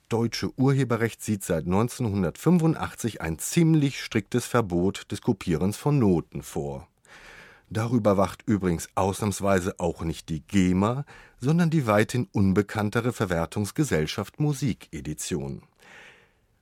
deutsche Urheberrecht sieht seit 1985 ein ziemlich striktes Verbot des Kopierens von Noten vor. Darüber wacht übrigens ausnahmsweise auch nicht die GEMA, sondern die weithin unbekanntere Verwertungsgesellschaft Musikedition.